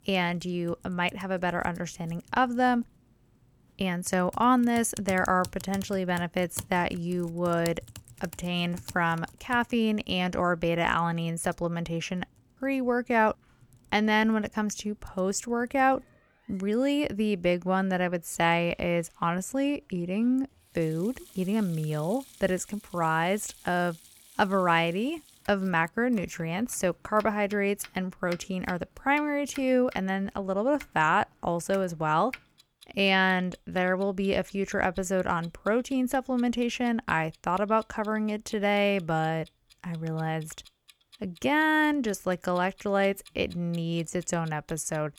and you might have a better understanding of them. And so on this there are potentially benefits that you would obtain from caffeine and or beta alanine supplementation pre-workout. And then when it comes to post-workout, really the big one that I would say is honestly eating food, eating a meal that is comprised of a variety of macronutrients. So, carbohydrates and protein are the primary two, and then a little bit of fat also as well. And there will be a future episode on protein supplementation. I thought about covering it today, but I realized again, just like electrolytes, it needs its own episode.